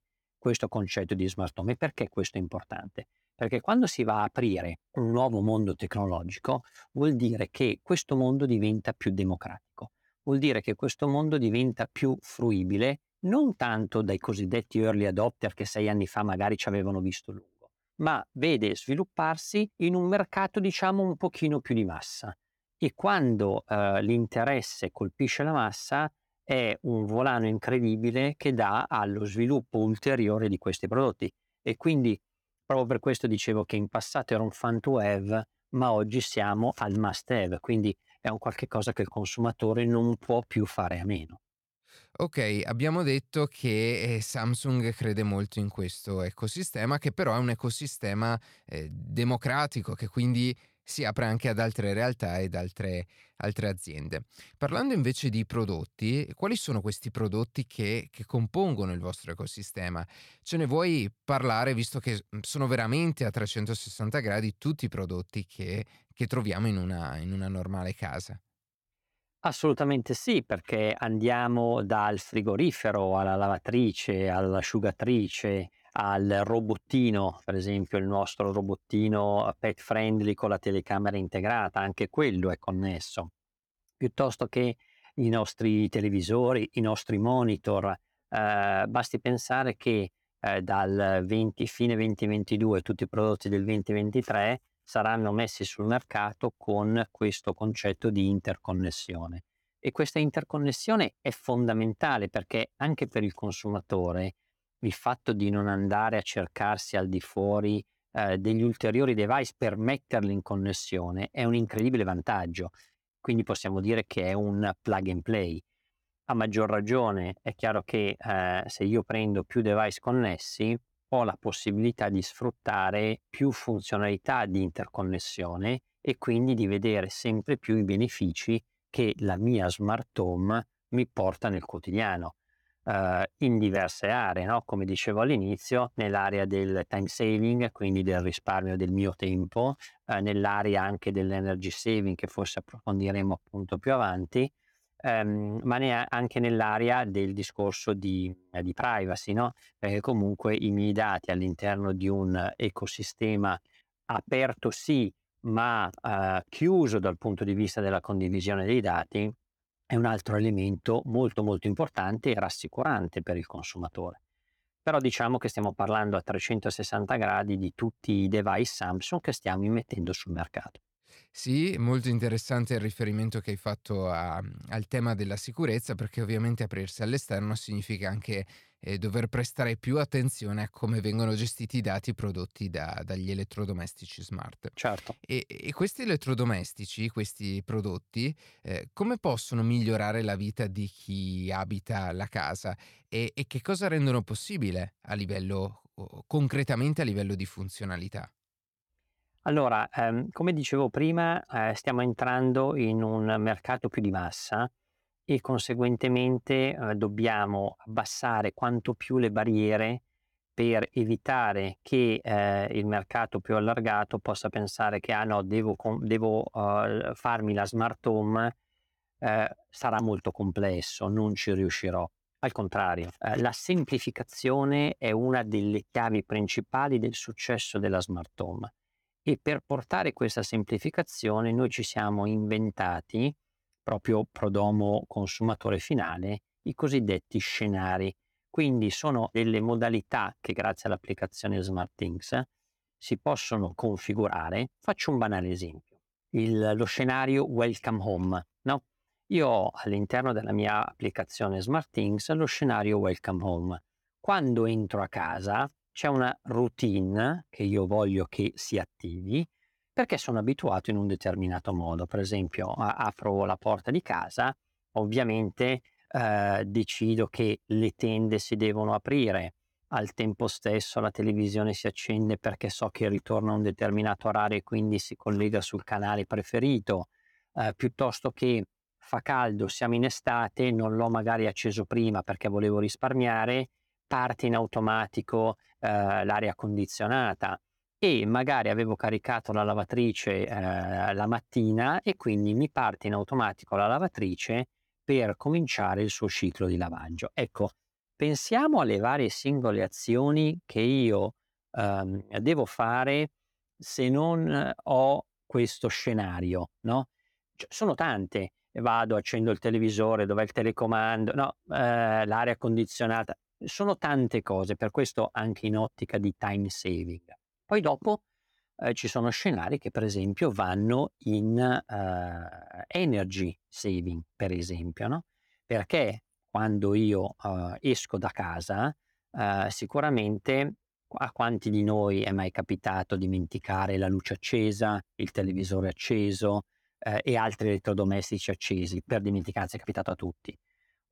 questo concetto di smart home. E perché questo è importante? Perché quando si va ad aprire un nuovo mondo tecnologico vuol dire che questo mondo diventa più democratico, vuol dire che questo mondo diventa più fruibile non tanto dai cosiddetti early adopter che sei anni fa magari ci avevano visto lungo, ma vede svilupparsi in un mercato diciamo un pochino più di massa e quando eh, l'interesse colpisce la massa è un volano incredibile che dà allo sviluppo ulteriore di questi prodotti e quindi proprio per questo dicevo che in passato era un fan to have ma oggi siamo al must have quindi è un qualche cosa che il consumatore non può più fare a meno ok abbiamo detto che Samsung crede molto in questo ecosistema che però è un ecosistema eh, democratico che quindi si apre anche ad altre realtà ed altre, altre aziende. Parlando invece di prodotti, quali sono questi prodotti che, che compongono il vostro ecosistema? Ce ne vuoi parlare, visto che sono veramente a 360 gradi tutti i prodotti che, che troviamo in una, in una normale casa? Assolutamente sì, perché andiamo dal frigorifero, alla lavatrice, all'asciugatrice al robottino, per esempio il nostro robottino pet friendly con la telecamera integrata, anche quello è connesso. Piuttosto che i nostri televisori, i nostri monitor, eh, basti pensare che eh, dal 20 fine 2022 tutti i prodotti del 2023 saranno messi sul mercato con questo concetto di interconnessione. E questa interconnessione è fondamentale perché anche per il consumatore il fatto di non andare a cercarsi al di fuori eh, degli ulteriori device per metterli in connessione è un incredibile vantaggio. Quindi possiamo dire che è un plug and play. A maggior ragione è chiaro che eh, se io prendo più device connessi ho la possibilità di sfruttare più funzionalità di interconnessione e quindi di vedere sempre più i benefici che la mia smart home mi porta nel quotidiano. Uh, in diverse aree, no? come dicevo all'inizio, nell'area del time saving, quindi del risparmio del mio tempo, uh, nell'area anche dell'energy saving che forse approfondiremo appunto più avanti, um, ma ne- anche nell'area del discorso di, eh, di privacy, no? perché comunque i miei dati all'interno di un ecosistema aperto sì, ma uh, chiuso dal punto di vista della condivisione dei dati. È un altro elemento molto molto importante e rassicurante per il consumatore, però diciamo che stiamo parlando a 360 gradi di tutti i device Samsung che stiamo immettendo sul mercato. Sì, molto interessante il riferimento che hai fatto a, al tema della sicurezza perché ovviamente aprirsi all'esterno significa anche eh, dover prestare più attenzione a come vengono gestiti i dati prodotti da, dagli elettrodomestici smart Certo E, e questi elettrodomestici, questi prodotti, eh, come possono migliorare la vita di chi abita la casa e, e che cosa rendono possibile a livello, concretamente a livello di funzionalità? Allora, ehm, come dicevo prima, eh, stiamo entrando in un mercato più di massa e conseguentemente eh, dobbiamo abbassare quanto più le barriere per evitare che eh, il mercato più allargato possa pensare che ah no, devo, com- devo eh, farmi la smart home, eh, sarà molto complesso, non ci riuscirò. Al contrario, eh, la semplificazione è una delle chiavi principali del successo della smart home. E per portare questa semplificazione noi ci siamo inventati, proprio Prodomo, consumatore finale, i cosiddetti scenari. Quindi sono delle modalità che grazie all'applicazione SmartThings si possono configurare. Faccio un banale esempio. Il, lo scenario Welcome Home. No. Io ho all'interno della mia applicazione SmartThings lo scenario Welcome Home. Quando entro a casa... C'è una routine che io voglio che si attivi perché sono abituato in un determinato modo. Per esempio, apro la porta di casa, ovviamente eh, decido che le tende si devono aprire, al tempo stesso la televisione si accende perché so che ritorna a un determinato orario e quindi si collega sul canale preferito. Eh, piuttosto che fa caldo, siamo in estate, non l'ho magari acceso prima perché volevo risparmiare. Parte in automatico uh, l'aria condizionata e magari avevo caricato la lavatrice uh, la mattina e quindi mi parte in automatico la lavatrice per cominciare il suo ciclo di lavaggio. Ecco, pensiamo alle varie singole azioni che io um, devo fare se non ho questo scenario: no cioè, sono tante. Vado, accendo il televisore, dov'è il telecomando, no, uh, l'aria condizionata. Sono tante cose, per questo anche in ottica di time saving. Poi dopo eh, ci sono scenari che per esempio vanno in uh, energy saving, per esempio, no? perché quando io uh, esco da casa uh, sicuramente a quanti di noi è mai capitato di dimenticare la luce accesa, il televisore acceso uh, e altri elettrodomestici accesi, per dimenticarsi è capitato a tutti